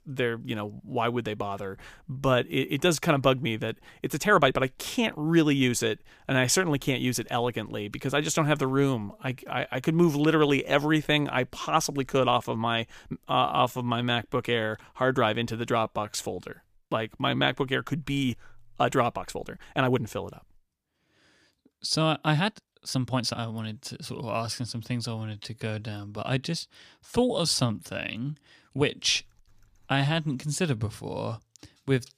they're you know, why would they bother? But it, it does kind of bug me that it's a terabyte, but I can't really use it, and I certainly can't use it elegantly because I just don't have the room. I I, I could move literally everything I possibly could off of my uh, off of my MacBook Air hard drive into the Dropbox folder. Like my MacBook Air could be a Dropbox folder, and I wouldn't fill it up. So I had some points that i wanted to sort of ask and some things i wanted to go down but i just thought of something which i hadn't considered before with